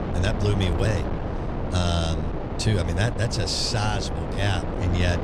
and that blew me away, um, too. I mean that that's a sizable gap, and yet